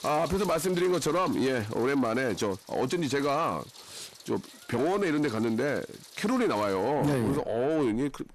아, 앞에서 말씀드린 것처럼 예 오랜만에 저 어쩐지 제가 저 병원에 이런데 갔는데 캐롤이 나와요. 네, 그래서 어이 예.